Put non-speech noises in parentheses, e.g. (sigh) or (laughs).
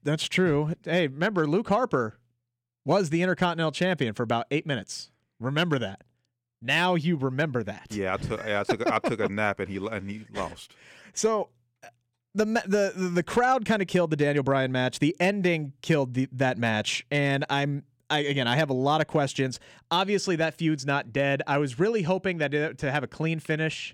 that's true. Hey, remember Luke Harper was the Intercontinental Champion for about 8 minutes. Remember that? Now you remember that. Yeah, I took, I took, a, I (laughs) took a nap and he and he lost. So the the the crowd kind of killed the Daniel Bryan match. The ending killed the, that match. And I'm I, again, I have a lot of questions. Obviously, that feud's not dead. I was really hoping that it, to have a clean finish